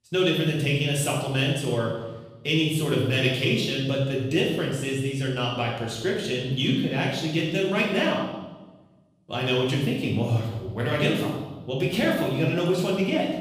no different than taking a supplement or any sort of medication, but the difference is these are not by prescription. You could actually get them right now. Well, I know what you're thinking. Well, where do I get them from? Well, be careful. You got to know which one to get.